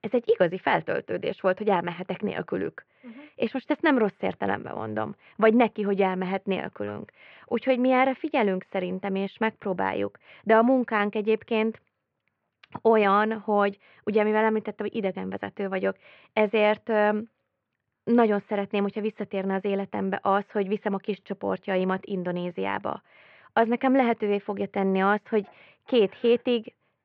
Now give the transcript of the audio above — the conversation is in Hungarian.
ez egy igazi feltöltődés volt, hogy elmehetek nélkülük. Uh-huh. És most ezt nem rossz értelemben mondom. Vagy neki, hogy elmehet nélkülünk. Úgyhogy mi erre figyelünk szerintem, és megpróbáljuk. De a munkánk egyébként olyan, hogy... Ugye, mivel említettem, hogy idegenvezető vagyok, ezért nagyon szeretném, hogyha visszatérne az életembe az, hogy viszem a kis csoportjaimat Indonéziába. Az nekem lehetővé fogja tenni azt, hogy két hétig